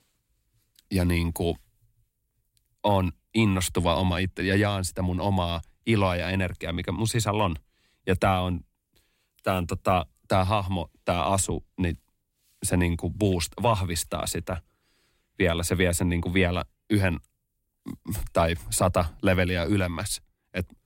ja niinku, on innostuva oma itteni ja jaan sitä mun omaa iloa ja energiaa, mikä mun sisällä on. Ja tämä on, tämä tota, tää hahmo, tämä asu, niin se niinku boost vahvistaa sitä vielä. Se vie sen niinku vielä yhden tai sata leveliä ylemmäs. Et